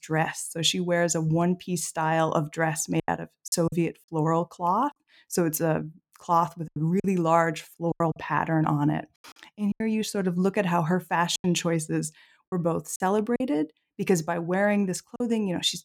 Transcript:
dressed so she wears a one-piece style of dress made out of soviet floral cloth so it's a cloth with a really large floral pattern on it and here you sort of look at how her fashion choices were both celebrated because by wearing this clothing, you know, she's